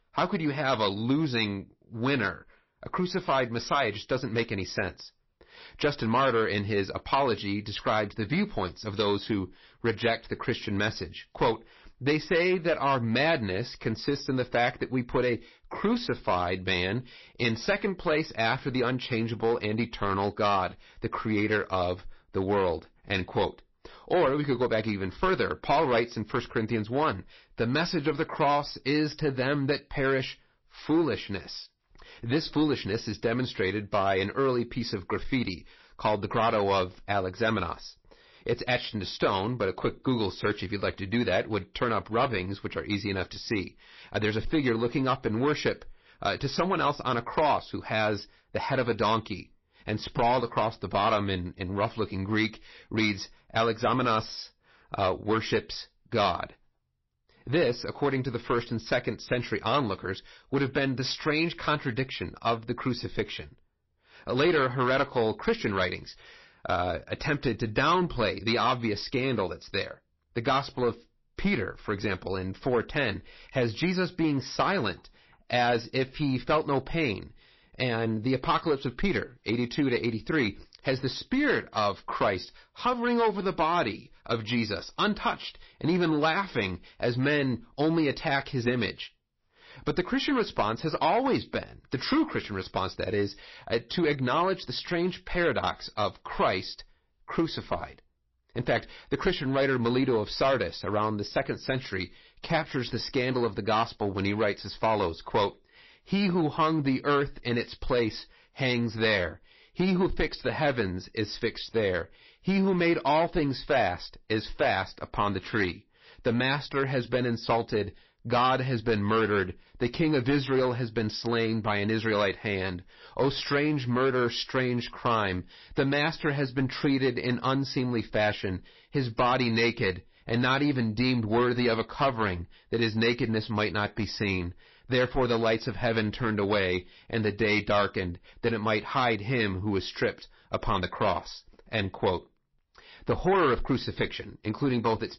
how could you have a losing winner a crucified messiah just doesn't make any sense justin martyr in his apology describes the viewpoints of those who reject the christian message quote. They say that our madness consists in the fact that we put a crucified man in second place after the unchangeable and eternal God, the creator of the world, end quote. Or we could go back even further. Paul writes in 1 Corinthians 1, The message of the cross is to them that perish foolishness. This foolishness is demonstrated by an early piece of graffiti called the Grotto of Alexamenos it's etched into stone but a quick google search if you'd like to do that would turn up rubbings which are easy enough to see uh, there's a figure looking up in worship uh, to someone else on a cross who has the head of a donkey. and sprawled across the bottom in, in rough looking greek reads alexamenos uh, worships god this according to the first and second century onlookers would have been the strange contradiction of the crucifixion later heretical christian writings. Uh, attempted to downplay the obvious scandal that's there. The Gospel of Peter, for example, in 4:10, has Jesus being silent as if he felt no pain. And the Apocalypse of Peter, 82 to 83, has the spirit of Christ hovering over the body of Jesus, untouched and even laughing as men only attack his image. But the Christian response has always been, the true Christian response, that is, uh, to acknowledge the strange paradox of Christ crucified. In fact, the Christian writer Melito of Sardis, around the second century, captures the scandal of the gospel when he writes as follows quote, He who hung the earth in its place hangs there. He who fixed the heavens is fixed there. He who made all things fast is fast upon the tree. The master has been insulted god has been murdered the king of israel has been slain by an israelite hand o oh, strange murder strange crime the master has been treated in unseemly fashion his body naked and not even deemed worthy of a covering that his nakedness might not be seen therefore the lights of heaven turned away and the day darkened that it might hide him who was stripped upon the cross End quote. the horror of crucifixion including both its